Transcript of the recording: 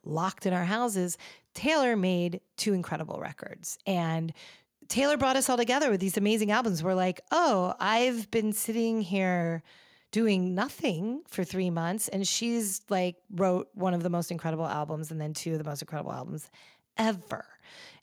locked in our houses, Taylor made two incredible records. And Taylor brought us all together with these amazing albums. We're like, oh, I've been sitting here doing nothing for three months. And she's like, wrote one of the most incredible albums and then two of the most incredible albums ever.